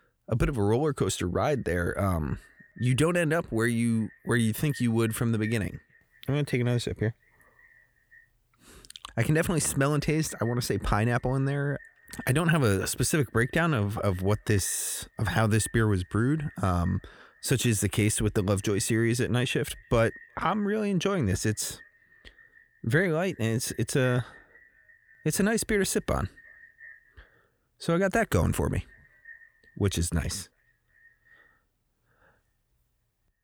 a bit of a roller coaster ride there. Um, you don't end up where you where you think you would from the beginning. I'm gonna take another sip here. I can definitely smell and taste. I want to say pineapple in there. I don't have a specific breakdown of, of what this of how this beer was brewed, um, such is the case with the Lovejoy series at Night Shift, but I'm really enjoying this. It's very light and it's it's a, it's a nice beer to sip on. So I got that going for me, which is nice.